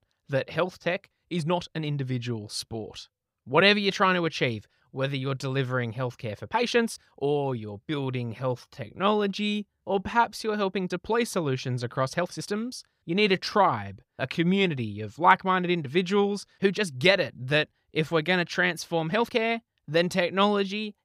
that health tech is not an individual sport. Whatever you're trying to achieve, whether you're delivering healthcare for patients, or you're building health technology, or perhaps you're helping deploy solutions across health systems, you need a tribe, a community of like minded individuals who just get it that if we're going to transform healthcare, then technology